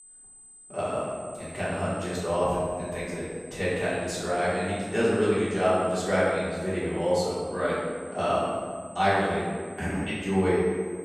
um, and kind of hunting just off and, and things that Ted kind of described and he does a really good job of describing in his video also right um I really enjoy